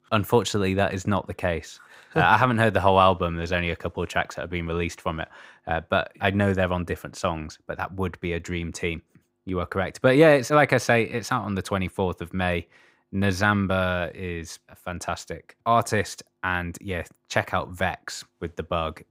Unfortunately, that is not the case. uh, I haven't heard the whole album. There's only a couple of tracks that have been released from it, uh, but I know they're on different songs. But that would be a dream team. You are correct. But yeah, it's like I say, it's out on the 24th of May. Nazamba is a fantastic artist and yeah, check out Vex with The Bug.